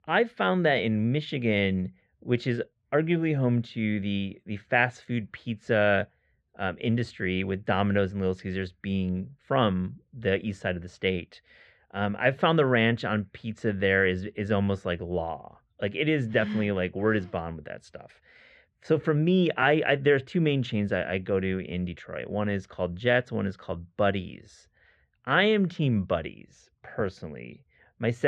i found that in Michigan, which is arguably home to the, the fast food pizza um, industry, with Domino's and Little Caesars being from the east side of the state, um, I've found the ranch on pizza there is, is almost like law. Like it is definitely like word is bond with that stuff. So for me, I, I there's two main chains I go to in Detroit. One is called Jets. One is called Buddies. I am Team Buddies personally. My